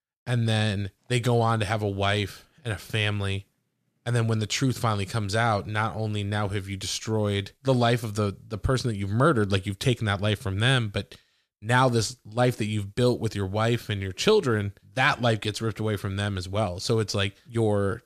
and then they go on to have a wife and a family and then when the truth finally comes out not only now have you destroyed the life of the, the person that you've murdered like you've taken that life from them but now this life that you've built with your wife and your children that life gets ripped away from them as well so it's like you're